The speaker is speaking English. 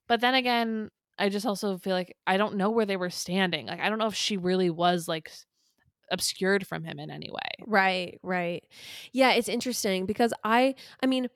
But then again, I just also feel like I don't know where they were standing. Like, I don't know if she really was like obscured from him in any way. Right, right. Yeah, it's interesting because I, I mean,